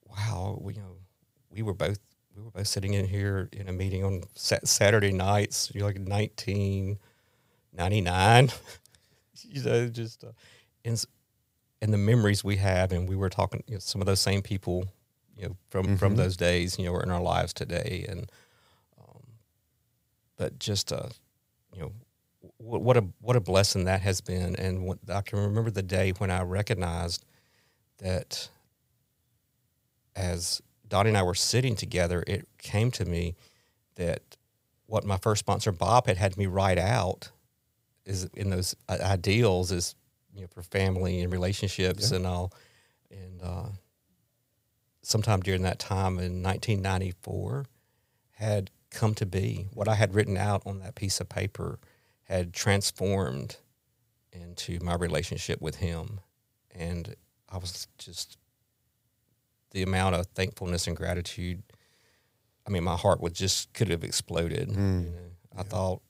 wow we, you know we were both we were both sitting in here in a meeting on sat- saturday nights you know, like 1999 you know just in uh, and, and the memories we have and we were talking you know, some of those same people you know, from, mm-hmm. from those days, you know, we're in our lives today. And, um, but just, uh, you know, w- what, what, what a blessing that has been. And what, I can remember the day when I recognized that as Donnie and I were sitting together, it came to me that what my first sponsor Bob had had me write out is in those ideals is, you know, for family and relationships yeah. and all. And, uh, Sometime during that time in 1994, had come to be what I had written out on that piece of paper, had transformed into my relationship with him, and I was just the amount of thankfulness and gratitude. I mean, my heart was just could have exploded. Mm. I yeah. thought,